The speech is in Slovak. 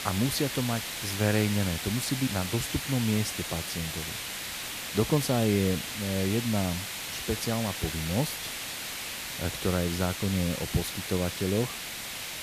a musia to mať zverejnené. To musí byť na dostupnom mieste pacientovi. Dokonca je jedna špeciálna povinnosť, ktorá je v zákone o poskytovateľoch